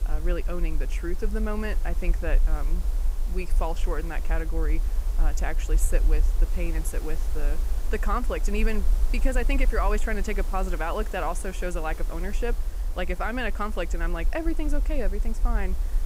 uh, really owning the truth of the moment. I think that um, we fall short in that category uh, to actually sit with the pain and sit with the the conflict, and even. Because I think if you're always trying to take a positive outlook, that also shows a lack of ownership. Like if I'm in a conflict and I'm like, everything's okay, everything's fine,